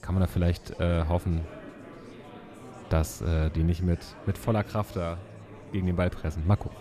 kann man da vielleicht äh, hoffen, dass äh, die nicht mit, mit voller Kraft da gegen den Ball pressen. Mal gucken.